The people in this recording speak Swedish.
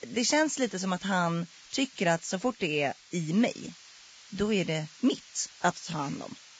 det känns lite som att han tycker att så fort det är i mig, då är det mitt att ta hand om.